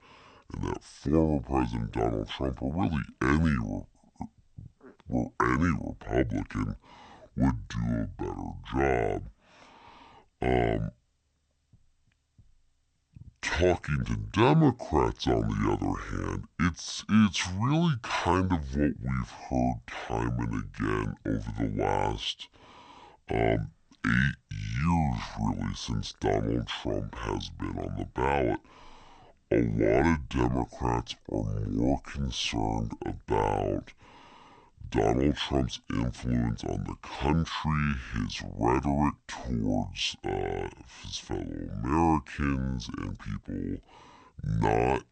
and that former President Donald Trump or really any or any Republican would do a better job. Um, talking to democrats on the other hand it's it's really kind of what we've heard time and again over the last um, eight years really since donald trump has been on the ballot a lot of democrats are more concerned about Donald Trump's influence on the country, his rhetoric towards uh, his fellow Americans and people not